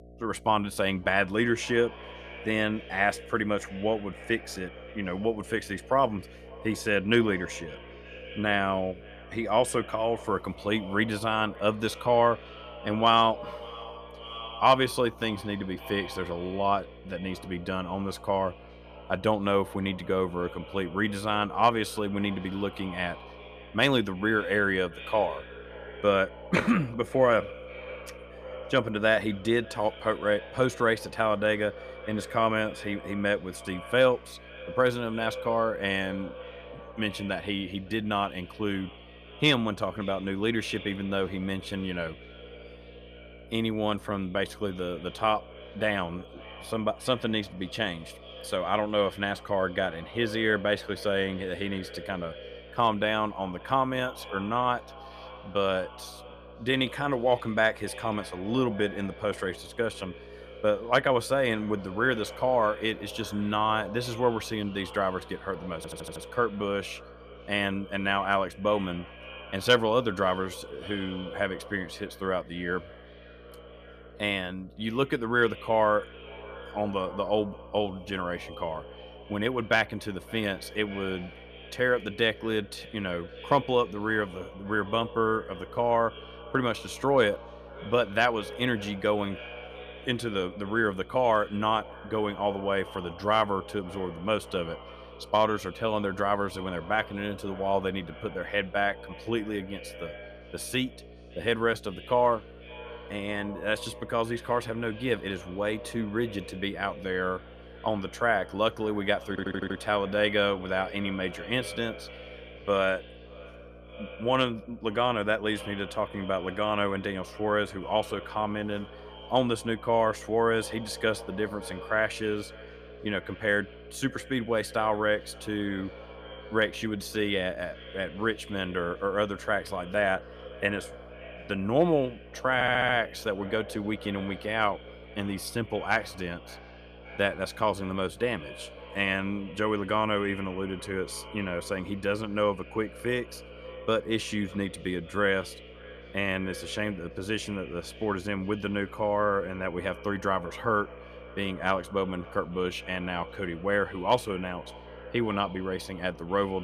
responded saying bad leadership, then asked pretty much what would fix it, you know, what would fix these problems. He said new leadership. Now, he also called for a complete redesign of this car, and while obviously things need to be fixed, there's a lot that needs to be done on this car. I don't know if we need to go over a complete redesign. Obviously, we need to be looking at mainly the rear area of the car. But before I jump into that, he did talk post race to Talladega in his comments. He, he met with Steve Phelps, the president of NASCAR, and mentioned that he he did not include him when talking about new leadership, even though he mentioned, you know, anyone from basically the the top down, somebody something needs to be changed. So I don't know if NASCAR got in his ear basically saying that he needs to kind of calm down on the comments or not. But Denny kind of walking back his comments a little bit in the post race discussion. But like I was saying, with the rear of this car, it is just not this is where we're seeing these drivers get hurt the most. Kurt Bush and and now Alex Bowman. And several other drivers who have experienced hits throughout the year. And you look at the rear of the car on the, the old old generation car, when it would back into the fence, it would tear up the deck lid, you know, crumple up the rear of the, the rear bumper of the car, pretty much destroy it. But that was energy going into the, the rear of the car, not going all the way for the driver to absorb the most of it. Spotters are telling their drivers that when they're backing it into the wall, they need to put their head back completely against the, the seat, the headrest of the car. And that's just because these cars have no give. It is way too rigid to be out there on the track. Luckily, we got through Talladega without any major incidents. But one of Logano, that leads me to talking about Legano and Daniel Suarez, who also commented on this new car. Suarez, he discussed the difference in crashes, you know, compared. Super Speedway style wrecks to wrecks you would see at at, at Richmond or, or other tracks like that, and it's the normal tracks that we go to week in and week out, in these simple accidents that that's causing the most damage. And Joey Logano even alluded to it, you know, saying he doesn't know of a quick fix, but issues need to be addressed. And it's a shame that the position that the sport is in with the new car, and that we have three drivers hurt. Being Alex Bowman, Kurt Busch, and now Cody Ware, who also announced he will not be racing at the Roval